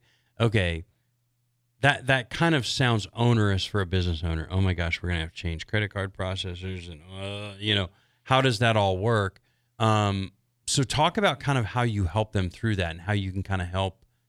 okay that that kind of sounds onerous for a business owner oh my gosh we're going to have to change credit card processors and uh, you know how does that all work um, so talk about kind of how you help them through that and how you can kind of help